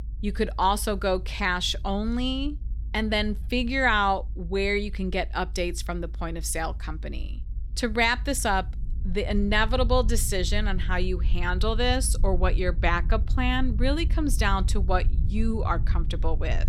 You could also go cash only and then figure out where you can get updates from the point of sale company. To wrap this up, the inevitable decision on how you handle this or what your backup plan really comes down to what you are comfortable